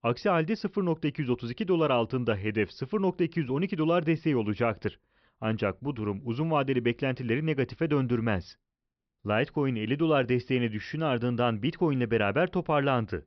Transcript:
Aksi halde 0.232 dolar altında hedef 0.212 dolar desteği olacaktır ancak bu durum uzun vadeli beklentileri negatife döndürmez. Litecoin 50 dolar desteğine düşüşün ardından Bitcoin'le beraber toparlandı.